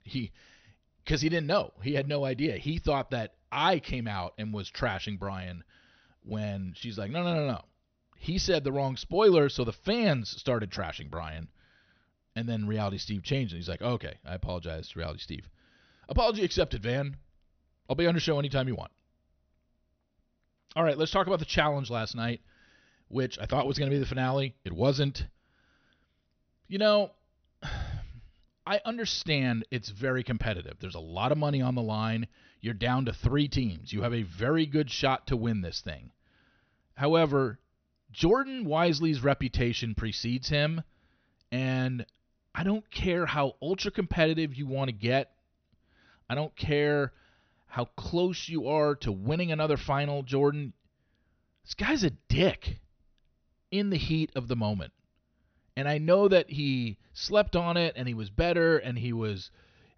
he because he didn't know. He had no idea. He thought that I came out and was trashing Brian when she's like, no, no, no, no he said the wrong spoiler so the fans started trashing brian and then reality steve changed and he's like okay i apologize to reality steve apology accepted van i'll be on your show anytime you want all right let's talk about the challenge last night which i thought was going to be the finale it wasn't you know i understand it's very competitive there's a lot of money on the line you're down to three teams you have a very good shot to win this thing however jordan wisely's reputation precedes him and i don't care how ultra-competitive you want to get i don't care how close you are to winning another final jordan this guy's a dick in the heat of the moment and i know that he slept on it and he was better and he was